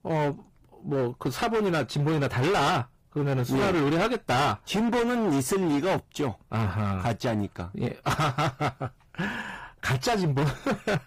어, 뭐그 사본이나 진본이나 달라. 그러면 수사를 예. 의뢰하겠다. 진보는 있을 리가 없죠. 아하. 가짜니까. 예. 아하하하. 가짜 진보. 음.